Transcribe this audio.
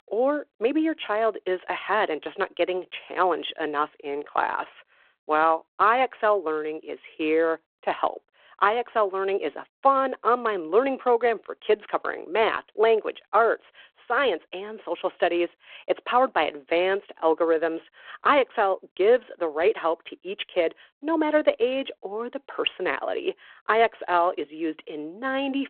Or maybe your child is ahead and just not getting challenged enough in class. Well, IXL Learning is here to help. IXL Learning is a fun online learning program for kids covering math, language, arts, science, and social studies. It's powered by advanced algorithms. IXL gives the right help to each kid, no matter the age or the personality. IXL is used in